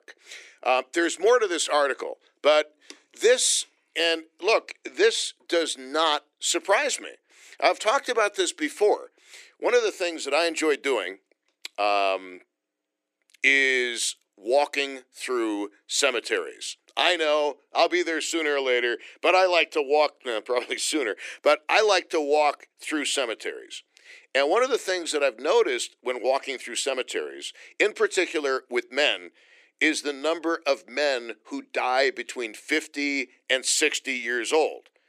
Uh, there's more to this article, but this, and look, this does not surprise me. I've talked about this before one of the things that i enjoy doing um, is walking through cemeteries i know i'll be there sooner or later but i like to walk uh, probably sooner but i like to walk through cemeteries and one of the things that i've noticed when walking through cemeteries in particular with men is the number of men who die between 50 and 60 years old